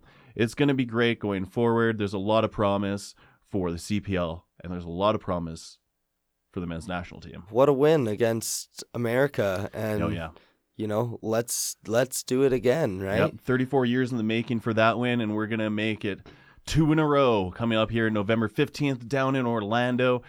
it's going to be great going forward. There's a lot of promise for the CPL, and there's a lot of promise for the men's national team. What a win against America and oh, yeah, you know, let's let's do it again, right? Yep, 34 years in the making for that win and we're going to make it two in a row coming up here November 15th down in Orlando.